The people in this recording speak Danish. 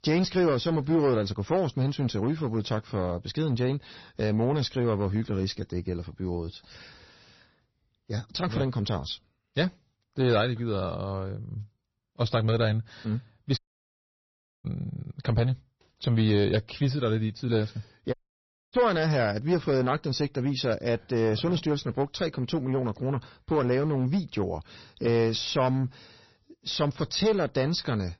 Jane skriver, så må byrådet altså gå forrest med hensyn til rygeforbud. Tak for beskeden, Jane. Uh, Mona skriver, hvor hyggelig risk, det, at det gælder for byrådet. Ja, tak for ja. den kommentar også. Ja. Det er dejligt, at øh, og snakke med dig mm. Vi skal øh, kampagne, som vi øh, jeg kvistede dig lidt i tidligere. Ja, historien er her, at vi har fået en aktansigt, der viser, at øh, Sundhedsstyrelsen har brugt 3,2 millioner kroner på at lave nogle videoer, øh, som, som fortæller danskerne,